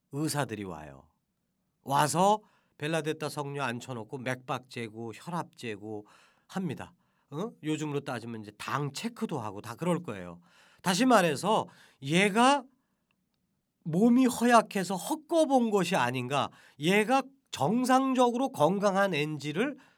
의사들이 와요. 와서 벨라데타 성류 앉혀놓고 맥박 재고 혈압 재고 합니다. 어? 요즘으로 따지면 이제 당 체크도 하고 다 그럴 거예요. 다시 말해서 얘가 몸이 허약해서 헛거 본 것이 아닌가 얘가 정상적으로 건강한 엔지를